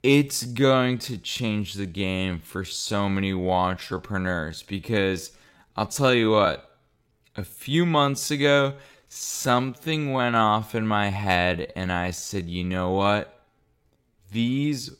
It's going to change the game for so many entrepreneurs because I'll tell you what, a few months ago, something went off in my head and I said, you know what? These